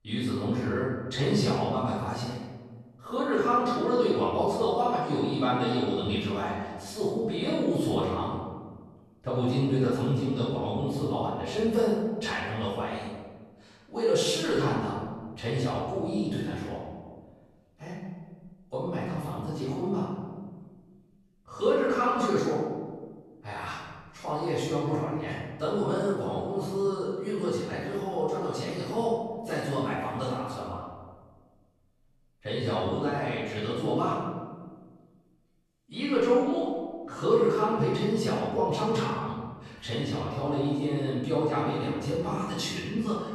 与此同时，陈晓慢慢发现，何志康除了对广告策划具有一般的业务能力之外，似乎别无所长。他不禁对他曾经的广告公司老板的身份产生了怀疑。为了试探他，陈晓故意对他说：“哎，我们买套房子结婚吧。”何志康却说：“哎呀。”创业需要不少钱，等我们广告公司运作起来之后赚到钱以后，再做买房的打算吧。陈晓无奈只得作罢。一个周末，何志康陪陈晓逛商场，陈晓挑了一件标价为两千八的裙子